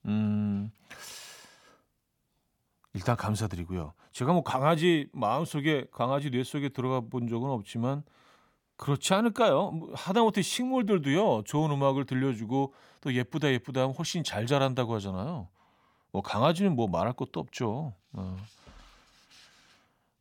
일단 감사드리고요. 제가 뭐 강아지 마음속에 강아지 뇌 속에 들어가 본 적은 없지만 그렇지 않을까요? 하다못해 식물들도요. 좋은 음악을 들려주고 또 예쁘다 예쁘다 하면 훨씬 잘 자란다고 하잖아요. 뭐 강아지는 뭐 말할 것도 없죠. 어. 아,